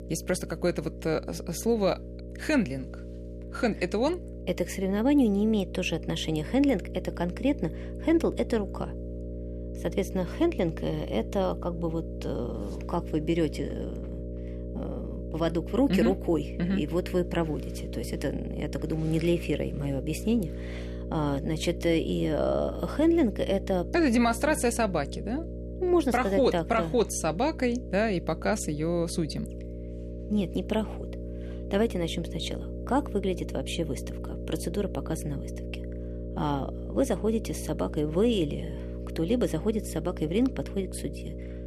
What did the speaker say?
Есть просто какое-то вот слово ⁇ Хендлинг ⁇ это он? Это к соревнованию не имеет тоже отношения. Хендлинг ⁇ это конкретно. Хендл ⁇ это рука. Соответственно, хендлинг ⁇ это как бы вот как вы берете поводок в руки, угу. рукой, угу. и вот вы проводите. То есть это, я так думаю, не для эфира и мое объяснение. Значит, и э, хендлинг – это... Это демонстрация собаки, да? Можно проход, сказать так. Проход да. с собакой, да, и показ ее судим. Нет, не проход. Давайте начнем сначала. Как выглядит вообще выставка, процедура показа на выставке? Вы заходите с собакой, вы или кто-либо заходит с собакой в ринг, подходит к суде.